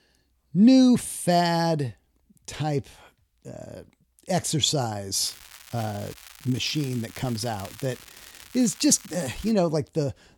new fad type uh, exercise uh, machine that comes out that is just, uh, you know, like the